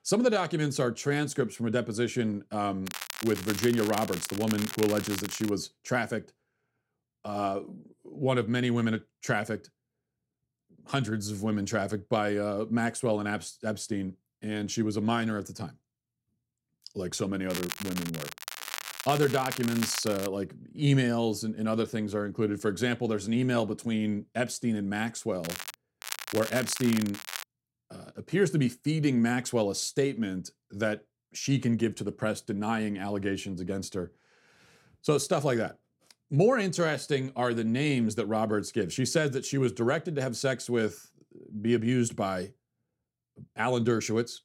Some of the documents are transcripts from a deposition um, with Virginia Roberts, the woman who alleges that she was trafficked, uh, one of many women trafficked, hundreds of women trafficked by uh, Maxwell and Epstein, and she was a minor at the time like so many other women were other documents uh, like emails and, and other things are included for example there's an email between epstein and maxwell where epstein uh, appears to be feeding maxwell a statement that she can give to the press denying allegations against her so stuff like that more interesting are the names that roberts gives she says that she was directed to have sex with be abused by alan dershowitz